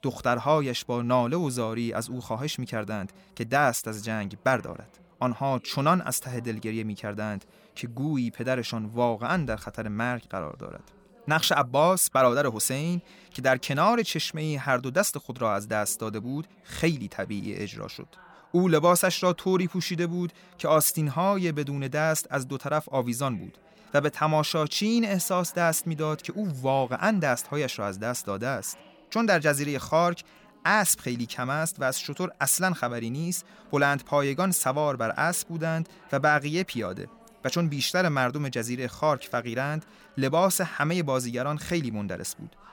دخترهایش با ناله و زاری از او خواهش می کردند که دست از جنگ بردارد. آنها چنان از ته دلگریه می کردند که گویی پدرشان واقعا در خطر مرگ قرار دارد. نقش عباس برادر حسین که در کنار چشمه هر دو دست خود را از دست داده بود خیلی طبیعی اجرا شد او لباسش را طوری پوشیده بود که آستین بدون دست از دو طرف آویزان بود و به تماشا چین احساس دست میداد که او واقعا دستهایش را از دست داده است چون در جزیره خارک اسب خیلی کم است و از شطور اصلا خبری نیست بلند پایگان سوار بر اسب بودند و بقیه پیاده و چون بیشتر مردم جزیره خارک فقیرند لباس همه بازیگران خیلی مندرس بود